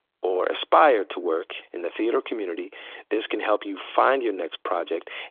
or aspire to work in the theater community. This can help you find your next project.